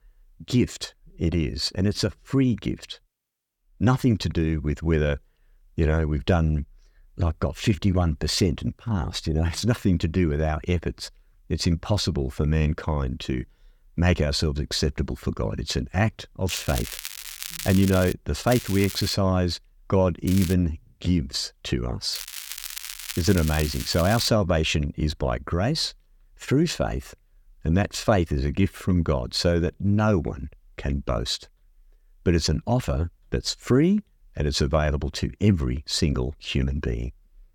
gift it is. And it's a free gift. Nothing to do with whether, you know, we've done, like, got 51% and passed. You know, it's nothing to do with our efforts. It's impossible for mankind to make ourselves acceptable for God. It's an act of faith. And, you know, the faith we exercise, God even gives. Gives to us, isn't it amazing? So our salvation is by grace through faith, and that faith is a gift from God. So that no one can boast, but it's an offer that's free and it's available to every single human